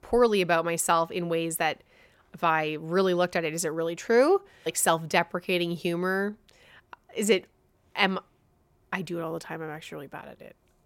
poorly about myself in ways that if I really looked at it, is it really true? Like self deprecating humor. Is it am I do it all the time. I'm actually really bad at it.